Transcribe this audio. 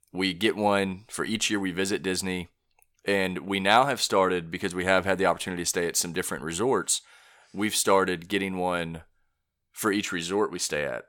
We get one for each year we visit Disney. And we now have started because we have had the opportunity to stay at some different resorts. We've started getting one for each resort we stay at,